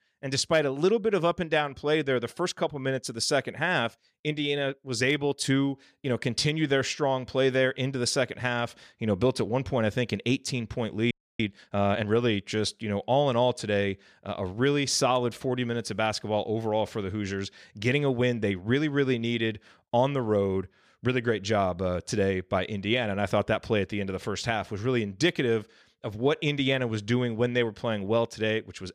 and despite a little bit of up and down play there, the first couple of minutes of the second half, Indiana was able to you know continue their strong play there into the second half. You know, built at one point I think an 18 point lead, uh, and really just you know all in all today uh, a really solid 40 minutes of basketball overall for the Hoosiers, getting a win they really really needed on the road. Really great job uh, today by Indiana, and I thought that play at the end of the first half was really indicative of what Indiana was doing when they were playing well today which was